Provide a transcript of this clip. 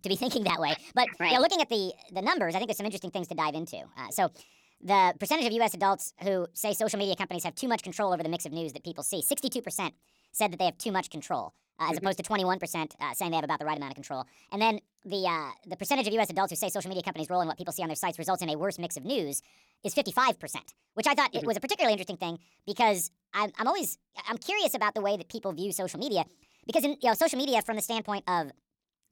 to be thinking that way, but right. you know, looking at the the numbers, I think there's some interesting things to dive into. Uh, so, the percentage of U.S. adults who say social media companies have too much control over the mix of news that people see—62% said that they have too much control. Uh, as mm-hmm. opposed to 21 percent uh, saying they have about the right amount of control, and then the uh, the percentage of U.S. adults who say social media companies' role in what people see on their sites results in a worse mix of news is 55 percent, which I thought mm-hmm. it was a particularly interesting thing because I'm I'm always I'm curious about the way that people view social media because in you know social media from the standpoint of